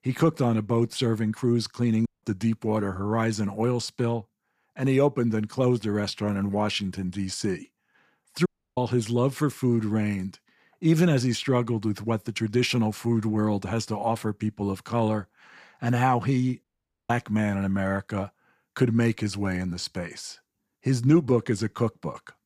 He cooked on a boat-serving crews cleaning the Deepwater Horizon oil spill. And he opened and closed a restaurant in Washington, D.C. Through all, his love for food reigned. Even as he struggled with what the traditional food world has to offer people of color and how he, black man in America, could make his way in the space. His new book is a cookbook